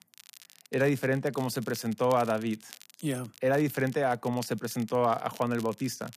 Era diferente a cómo se presentó a David. Yeah. Era diferente a cómo se presentó a Juan el Bautista.